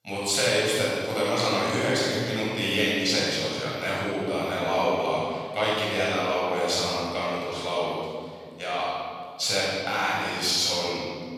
mutta se just, että kuten mä sanoin, 90 minuuttia jengi seisoo siellä. Ne huutaa, ne laulaa, kaikki tietää laulujen sanat, kannatuslaulut, ja se ääni siis se on...